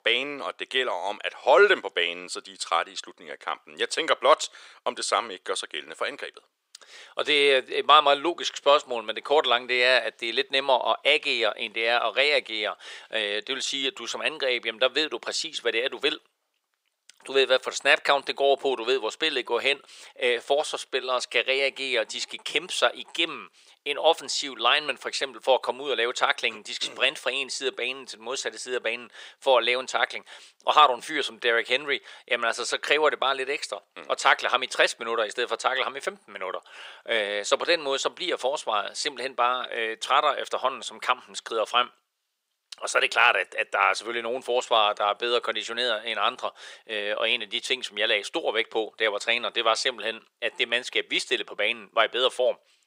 banen, og det gælder om at holde dem på banen, så de er trætte i slutningen af kampen. Jeg tænker blot, om det samme ikke gør sig gældende for angrebet. Og det er et meget, meget logisk spørgsmål, men det korte og er, at det er lidt nemmere at agere, end det er at reagere. Det vil sige, at du som angreb, jamen der ved du præcis, hvad det er, du vil. Du ved, hvad for snapcount det går på, du ved, hvor spillet går hen. Forsvarsspillere skal reagere, de skal kæmpe sig igennem en offensiv lineman for eksempel for at komme ud og lave taklingen. De skal sprinte fra en side af banen til den modsatte side af banen for at lave en takling. Og har du en fyr som Derek Henry, jamen altså, så kræver det bare lidt ekstra at takle ham i 60 minutter, i stedet for at takle ham i 15 minutter. Så på den måde, så bliver forsvaret simpelthen bare trætter efterhånden, som kampen skrider frem. Og så er det klart, at, der er selvfølgelig nogle forsvarer, der er bedre konditioneret end andre. og en af de ting, som jeg lagde stor vægt på, da jeg var træner, det var simpelthen, at det mandskab, vi stillede på banen, var i bedre form